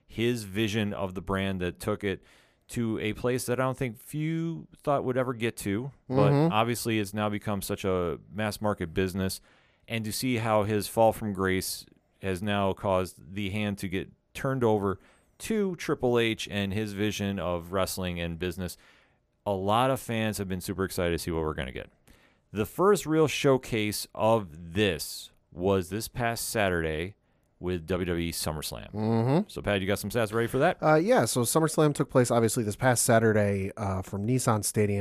his vision of the brand that took it to a place that I don't think few thought would ever get to. But mm-hmm. obviously, it's now become such a mass market business. And to see how his fall from grace has now caused the hand to get turned over to Triple H and his vision of wrestling and business, a lot of fans have been super excited to see what we're going to get. The first real showcase of this was this past Saturday. With WWE SummerSlam. Mm-hmm. So, Pat, you got some stats ready for that? Uh, yeah, so SummerSlam took place, obviously, this past Saturday uh, from Nissan